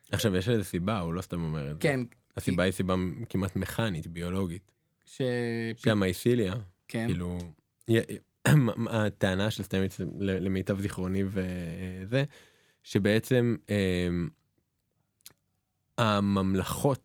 עכשיו יש איזה סיבה, הוא לא סתם אומר את זה. כן. הסיבה היא סיבה כמעט מכנית, ביולוגית. שהמאיסיליה, כאילו, הטענה של סתם למיטב זיכרוני וזה. שבעצם äh, הממלכות